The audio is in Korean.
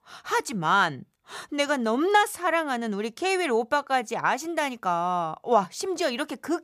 하지만 내가 넘나 사랑하는 우리 케이윌 오빠까지 아신다니까 와 심지어 이렇게